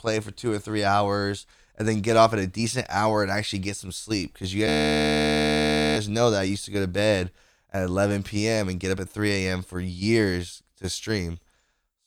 for two or three hours and then get off at a decent hour and actually get some sleep because you guys know that i used to go to bed At 11 p.m., and get up at 3 a.m. for years to stream.